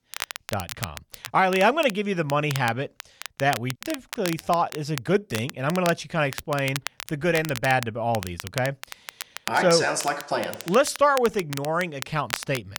Com. All right, Lee. I'm going to give you the money habit that we typically thought is a good thing, and I'm going to let you kind of explain the good and the bad to all of these. Okay? All so right. Sounds like a plan. Let's start with ignoring account